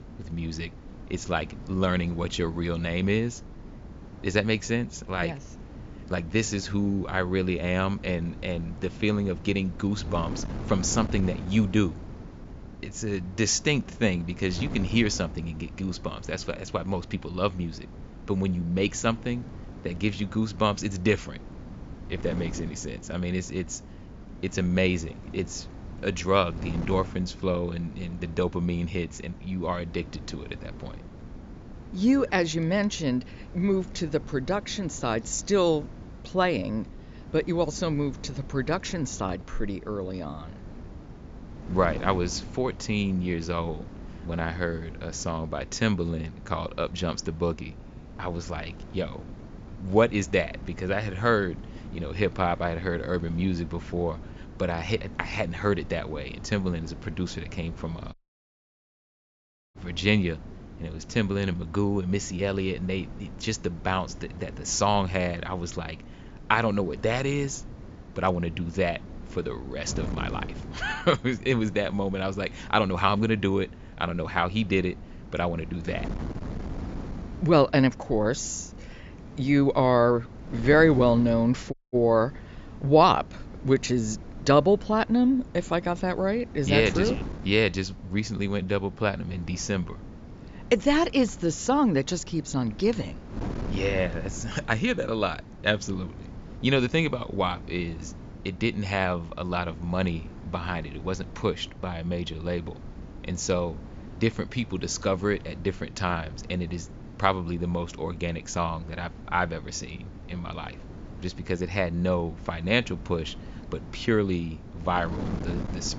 with music, it's like learning what your real name is. Does that make sense? Like yes. like this is who I really am and and the feeling of getting goosebumps from something that you do. It's a distinct thing because you can hear something and get goosebumps. That's why that's why most people love music. But when you make something that gives you goosebumps, it's different. If that makes any sense. I mean, it's it's it's amazing. It's a drug, the endorphins flow and, and the dopamine hits, and you are addicted to it at that point. You, as you mentioned, moved to the production side, still playing, but you also moved to the production side pretty early on. Right. I was 14 years old when I heard a song by Timbaland called Up Jumps the Boogie. I was like, yo. What is that? Because I had heard, you know, hip hop. I had heard urban music before, but I, had, I hadn't heard it that way. And Timbaland is a producer that came from uh, Virginia. And it was Timbaland and Magoo and Missy Elliott. And they, they just the bounce that, that the song had. I was like, I don't know what that is, but I want to do that for the rest of my life. it, was, it was that moment. I was like, I don't know how I'm going to do it. I don't know how he did it, but I want to do that. Well, and of course, you are... Very well known for WAP, which is double platinum, if I got that right. Is yeah, that true? Just, yeah, just recently went double platinum in December. That is the song that just keeps on giving. Yeah, that's I hear that a lot. Absolutely. You know, the thing about WAP is it didn't have a lot of money behind it. It wasn't pushed by a major label. And so different people discover it at different times and it is probably the most organic song that I've I've ever seen in my life just because it had no financial push but purely viral the the